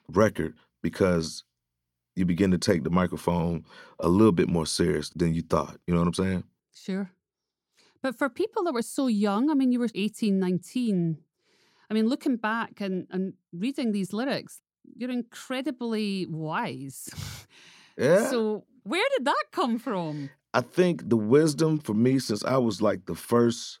record because you begin to take the microphone a little bit more serious than you thought, you know what I'm saying? Sure. But for people that were so young, I mean you were 18, 19. I mean, looking back and and reading these lyrics, you're incredibly wise. Yeah. So, where did that come from? I think the wisdom for me since I was like the first